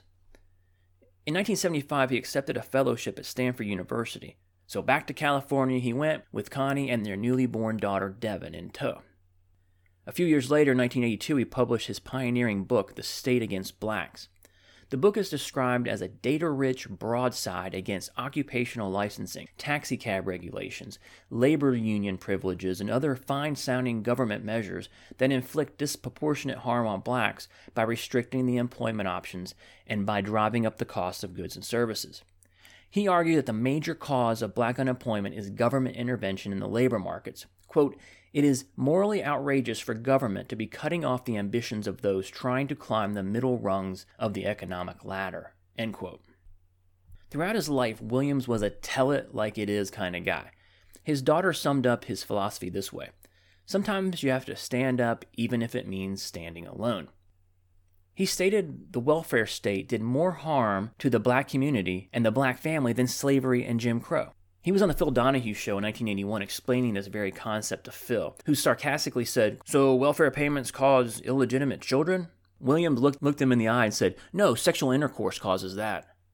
he accepted a fellowship at stanford university so back to california he went with connie and their newly born daughter devin in tow a few years later in 1982 he published his pioneering book the state against blacks the book is described as a data rich broadside against occupational licensing, taxicab regulations, labor union privileges, and other fine sounding government measures that inflict disproportionate harm on blacks by restricting the employment options and by driving up the cost of goods and services. He argued that the major cause of black unemployment is government intervention in the labor markets. Quote, it is morally outrageous for government to be cutting off the ambitions of those trying to climb the middle rungs of the economic ladder. End quote. Throughout his life, Williams was a tell it like it is kind of guy. His daughter summed up his philosophy this way Sometimes you have to stand up, even if it means standing alone. He stated the welfare state did more harm to the black community and the black family than slavery and Jim Crow. He was on the Phil Donahue show in 1981 explaining this very concept to Phil, who sarcastically said, So welfare payments cause illegitimate children. Williams looked, looked him in the eye and said, No, sexual intercourse causes that.